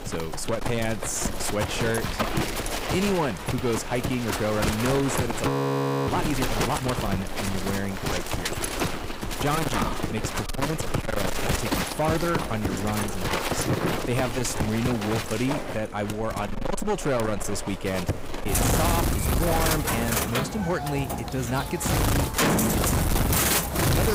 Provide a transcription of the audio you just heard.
So, sweatpants, sweatshirt. Anyone who goes hiking or trail running knows that it's a lot easier and a lot more fun when you're wearing the right gear. Janji makes performance apparel that'll take you farther on your runs and hikes they have this merino wool hoodie that i wore on multiple trail runs this weekend it's soft it's warm and most importantly it does not get stinky when you get stinky